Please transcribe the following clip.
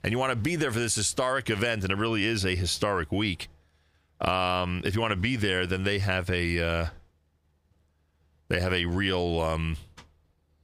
and you want to be there for this historic event and it really is a historic week. Um, if you want to be there, then they have a uh, they have a real um,